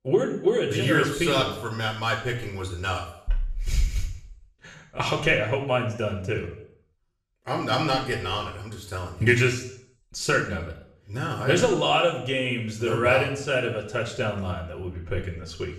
we're a the generous year of suck people. for my, my picking was enough okay i hope mine's done too i'm i'm not getting on it I'm just telling you you're just certain of it no, I there's don't. a lot of games that no are right doubt. inside of a touchdown line that we'll be picking this week.